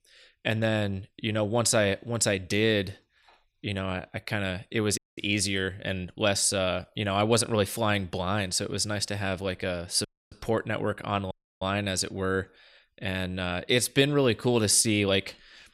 and then you know once i once i did you know i, I kind of it was easier and less uh you know i wasn't really flying blind so it was nice to have like a support network online as it were and uh, it's been really cool to see like